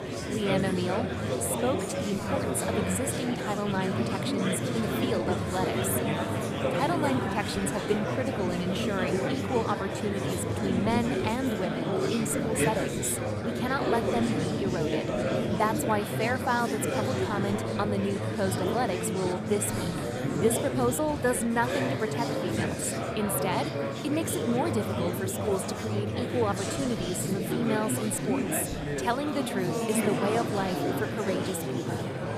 Leanne O'Neill, spoke to the importance of existing Title IX protections in the field of athletics. Title IX protections have been critical in ensuring equal opportunities between men and women in school settings. We cannot let them be eroded. That's why FAIR filed its public comment on the new proposed athletics rule this week. This proposal does nothing to protect females. Instead, it makes it more difficult for schools to create equal opportunities for females in sports. Telling the truth is the way of life for courageous people.